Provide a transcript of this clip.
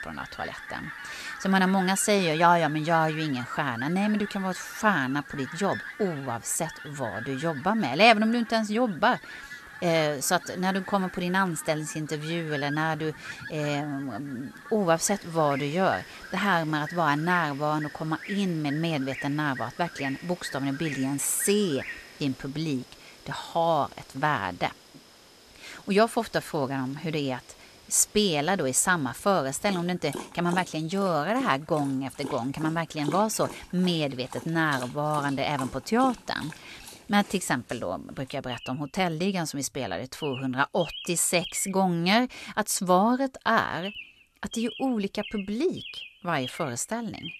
den här toaletten. Så man många säger, ja ja men jag är ju ingen stjärna. Nej men du kan vara en stjärna på ditt jobb oavsett vad du jobbar med. Eller även om du inte ens jobbar. Så att när du kommer på din anställningsintervju eller när du oavsett vad du gör. Det här med att vara närvarande och komma in med medveten närvaro. Att verkligen bokstavligen och bilden, se din publik. Det har ett värde. Och jag får ofta frågan om hur det är att spela då i samma föreställning, om man inte kan man verkligen göra det här gång efter gång? Kan man verkligen vara så medvetet närvarande även på teatern? Men till exempel då, brukar jag berätta om Hotelligan som vi spelade 286 gånger, att svaret är att det är olika publik varje föreställning.